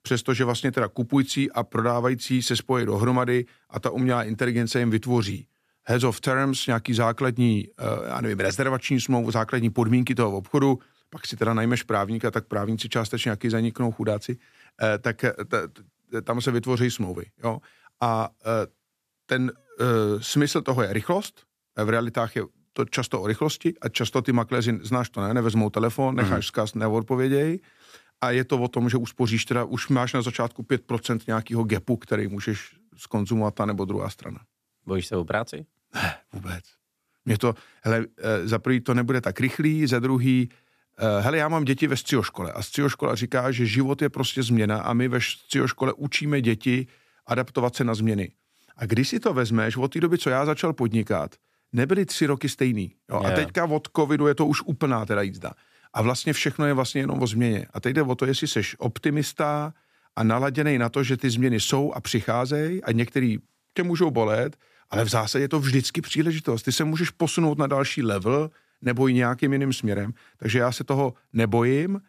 přes to, že vlastně teda kupující a prodávající se spojí dohromady a ta umělá inteligence jim vytvoří heads of terms, nějaký základní, já nevím, rezervační smlouvu, základní podmínky toho obchodu, pak si teda najmeš právníka, tak právníci částečně nějaký zaniknou, chudáci, eh, tak t- t- t- tam se vytvoří smlouvy. Jo? A eh, ten eh, smysl toho je rychlost, v realitách je to často o rychlosti a často ty makléři, znáš to ne, nevezmou telefon, necháš zkaz, neodpovědějí a je to o tom, že uspoříš teda už máš na začátku 5% nějakého gapu, který můžeš skonzumovat ta nebo druhá strana. Bojíš se o práci? Ne, eh, vůbec. Mně to, hele, eh, za prvý to nebude tak rychlý, za druhý... Hele, já mám děti ve SCIO škole a SCIO škola říká, že život je prostě změna a my ve SCIO škole učíme děti adaptovat se na změny. A když si to vezmeš, od té doby, co já začal podnikat, nebyly tři roky stejný. Jo? A teďka od covidu je to už úplná teda jízda. A vlastně všechno je vlastně jenom o změně. A teď jde o to, jestli jsi optimista a naladěný na to, že ty změny jsou a přicházejí a některý tě můžou bolet, ale v zásadě je to vždycky příležitost. Ty se můžeš posunout na další level, nebo i nějakým jiným směrem. Takže já se toho nebojím,